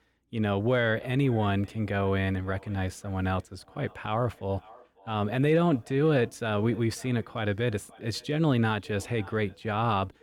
you know, where anyone can go in and recognize someone else is quite powerful. Um, and they don't do it. Uh, we we've seen it quite a bit. It's, it's generally not just "Hey, great job."